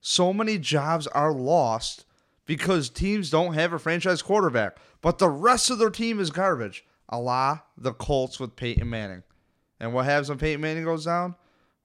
so many jobs are lost. Because teams don't have a franchise quarterback. But the rest of their team is garbage. A la the Colts with Peyton Manning. And what happens when Peyton Manning goes down?